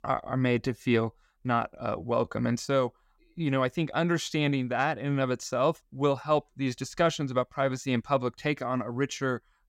are, are made to feel not uh, welcome. And so, you know, I think understanding that in and of itself will help these discussions about privacy and public take on a richer.